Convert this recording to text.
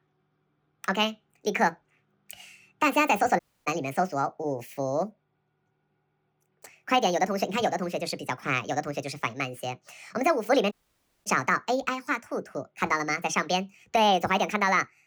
，OK，立刻，大家在搜索栏里面搜索五福。快一点，有的同学，你看，有的同学就是比较快，有的同学就是反应慢一些。我们在五福里面找到 AI 画兔兔，看到了吗？在上边，对，左滑一点，看到了